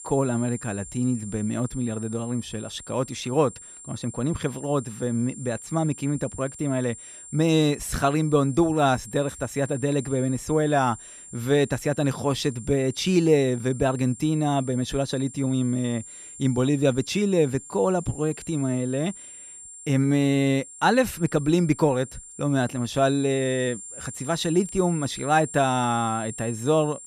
אמריקה הלטינית במאות מיליארדי דולרים של השקעות ישירות. כלומר שהם קונים חברות ובעצמם מקימים את הפרויקטים האלה, מסחרים בהונדורס, דרך תעשיית הדלק במינסואלה, ותעשיית הנחושת בצ'ילה, ובארגנטינה, במשולש הליטיום עם, עם בוליביה וצ'ילה, וכל הפרויקטים האלה. הם א', מקבלים ביקורת, לא מעט, למשל, חציבה של איתיום משאירה את, ה, את האזור,